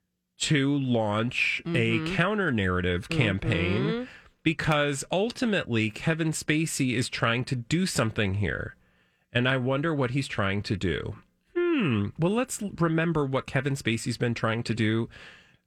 to launch mm-hmm. a counter narrative mm-hmm. campaign because ultimately Kevin Spacey is trying to do something here and I wonder what he's trying to do. Hmm. well let's remember what Kevin Spacey's been trying to do